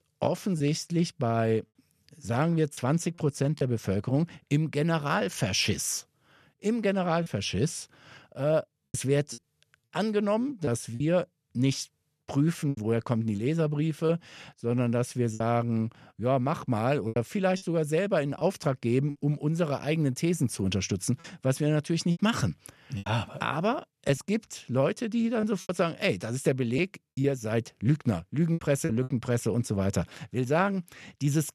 offensichtlich bei, sagen wir, 20 Prozent der Bevölkerung im Generalverschiss. Im Generalverschiss. Äh, es wird Angenommen, dass wir nicht prüfen, woher kommen die Leserbriefe, sondern dass wir sagen, ja, mach mal oder vielleicht sogar selber in Auftrag geben, um unsere eigenen Thesen zu unterstützen, was wir natürlich nicht machen. Ja, aber, aber es gibt Leute, die dann sofort sagen: Ey, das ist der Beleg, ihr seid Lügner. Lügenpresse, Lückenpresse und so weiter. Ich will sagen, dieses